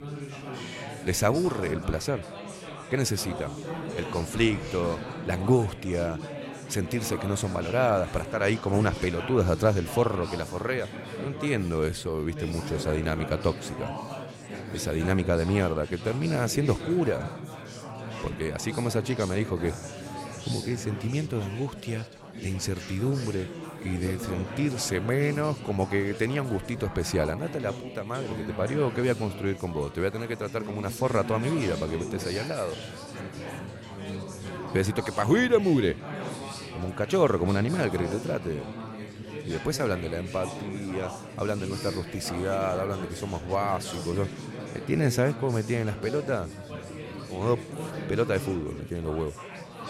Les aburre el placer. ¿Qué necesitan? El conflicto, la angustia, sentirse que no son valoradas para estar ahí como unas pelotudas de atrás del forro que la forrea. No entiendo eso, viste mucho, esa dinámica tóxica, esa dinámica de mierda que termina siendo oscura. Porque así como esa chica me dijo que... Como que el sentimiento de angustia... De incertidumbre y de sentirse menos, como que tenía un gustito especial. Andate a la puta madre que te parió, ¿qué voy a construir con vos? Te voy a tener que tratar como una forra toda mi vida para que estés ahí al lado. Te voy a decir que para huir, mugre. Como un cachorro, como un animal, ¿cree que te trate? Y después hablan de la empatía, hablan de nuestra rusticidad, hablan de que somos básicos. Son... Me tienen, ¿Sabes cómo me tienen las pelotas? Como dos pelotas de fútbol, me tienen los huevos.